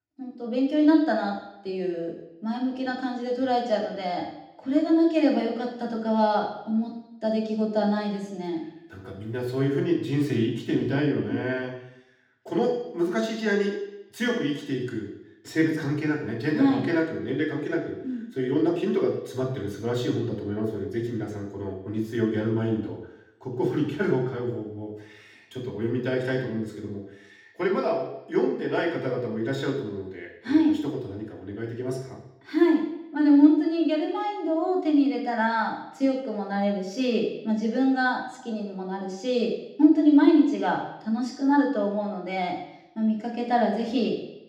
本当勉強になったなっていう前向きな感じで捉えちゃうのでこれがなければよかったとかは思った出来事はないですねなんかみんなそういうふうに人生生きてみたいよね、うん、この難しい試合に強く生きていく生物関係なくねジェンダー関係なく、はい、年齢関係なくそうい,ういろんなヒントが詰まってる素晴らしい本だと思いますので、うん、ぜひ皆さんこのお日用ギャルマインドここにギャルを買う方法ちょっとお読みいただきたいと思うんですけどもこれまだ読んでない方々もいらっしゃると思うので、はい、っ一と言何かお願いできますかはいまあでも本当にギャルマインドを手に入れたら強くもなれるし、まあ、自分が好きにもなるし本当に毎日が楽しくなると思うので、まあ、見かけたらぜひ